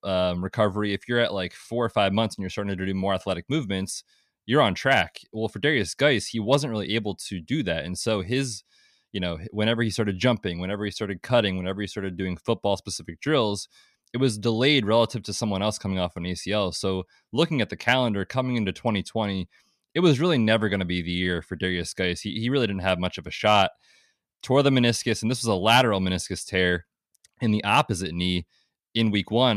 um, recovery, if you're at like four or five months and you're starting to do more athletic movements, you're on track. Well, for Darius Geis, he wasn't really able to do that. And so his, you know, whenever he started jumping, whenever he started cutting, whenever he started doing football-specific drills, it was delayed relative to someone else coming off an ACL. So looking at the calendar coming into 2020, it was really never going to be the year for Darius Geis. He, he really didn't have much of a shot. Tore the meniscus, and this was a lateral meniscus tear in the opposite knee in week